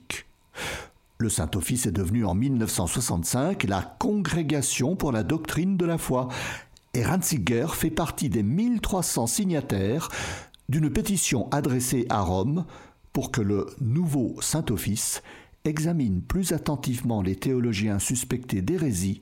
Le Saint-Office est devenu en 1965 la congrégation pour la doctrine de la foi, et Ranziger fait partie des 1300 signataires d'une pétition adressée à Rome pour que le nouveau Saint-Office examine plus attentivement les théologiens suspectés d'hérésie